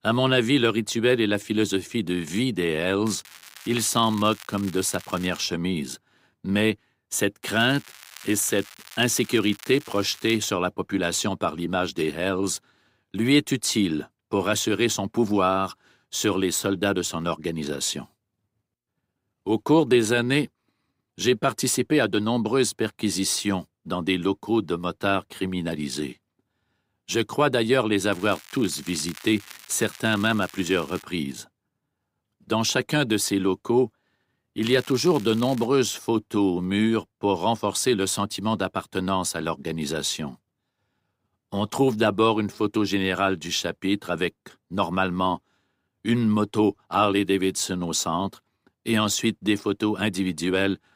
À mon avis, le rituel et la philosophie de vie des Hells, il s'en moque comme de sa première chemise. Mais cette crainte et cette insécurité projetée sur la population par l'image des Hells lui est utile pour assurer son pouvoir. Sur les soldats de son organisation. Au cours des années, j'ai participé à de nombreuses perquisitions dans des locaux de motards criminalisés. Je crois d'ailleurs les avoir tous visités, certains même à plusieurs reprises. Dans chacun de ces locaux, il y a toujours de nombreuses photos au mur pour renforcer le sentiment d'appartenance à l'organisation. On trouve d'abord une photo générale du chapitre avec, normalement, une moto Harley-Davidson au centre, et ensuite des photos individuelles